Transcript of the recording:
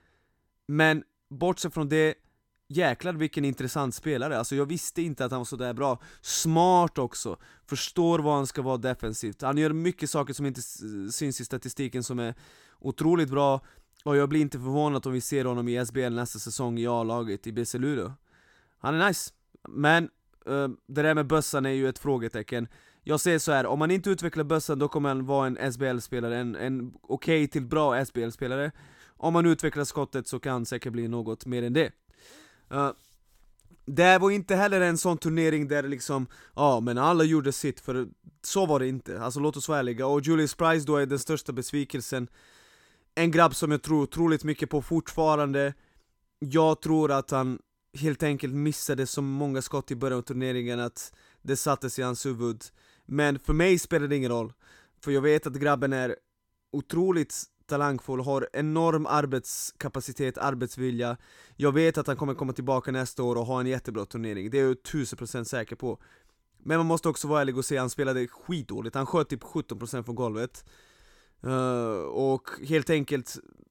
Men bortsett från det Jäklar vilken intressant spelare, alltså jag visste inte att han var sådär bra Smart också, förstår vad han ska vara defensivt Han gör mycket saker som inte syns i statistiken som är otroligt bra Och jag blir inte förvånad om vi ser honom i SBL nästa säsong i A-laget i BC Luleå Han är nice! Men, uh, det där med bössan är ju ett frågetecken Jag ser så här, om man inte utvecklar bössan kommer han vara en SBL-spelare En, en okej okay till bra SBL-spelare Om man utvecklar skottet Så kan han säkert bli något mer än det Uh, det var inte heller en sån turnering där liksom, ja oh, men alla gjorde sitt för så var det inte, alltså låt oss vara ärliga. Och Julius Price då är den största besvikelsen, en grabb som jag tror otroligt mycket på fortfarande. Jag tror att han helt enkelt missade så många skott i början av turneringen att det sattes i hans huvud. Men för mig spelar det ingen roll, för jag vet att grabben är otroligt... Talangfull, har enorm arbetskapacitet, arbetsvilja Jag vet att han kommer komma tillbaka nästa år och ha en jättebra turnering Det är jag tusen procent säker på Men man måste också vara ärlig och se att han spelade skitdåligt Han sköt typ 17% från golvet uh, Och helt enkelt